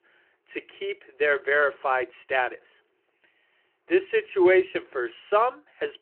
to keep their verified status. This situation for some has